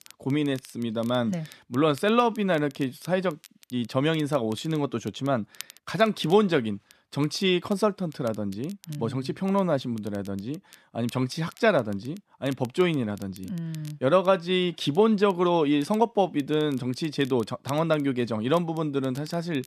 고민했습니다만 네. 물론 셀럽이나 이렇게 사회적 이 저명인사가 오시는 것도 좋지만 가장 기본적인 정치 컨설턴트라든지 음. 뭐 정치 평론하신 분들이라든지 아니면 정치 학자라든지 아니면 법조인이라든지 음. 여러 가지 기본적으로 이 선거법이든 정치 제도 저, 당원당규 개정 이런 부분들은 사실